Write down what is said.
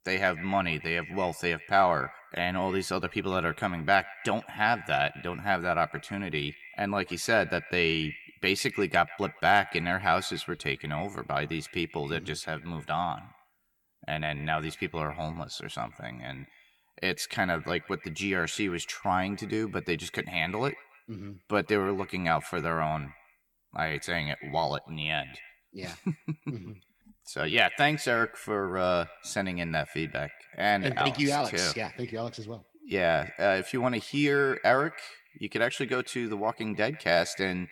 they have money, they have wealth, they have power. And all these other people that are coming back don't have that, don't have that opportunity. And like he said that they basically got blipped back and their houses were taken over by these people that mm-hmm. just have moved on. And then now these people are homeless or something and it's kind of like what the GRC was trying to do, but they just couldn't handle it. Mm-hmm. But they were looking out for their own, I hate saying it, wallet in the end. Yeah. mm-hmm. So, yeah, thanks, Eric, for uh, sending in that feedback. And, and Alex, thank you, Alex. Too. Yeah, thank you, Alex, as well. Yeah. Uh, if you want to hear Eric, you could actually go to the Walking Dead cast and.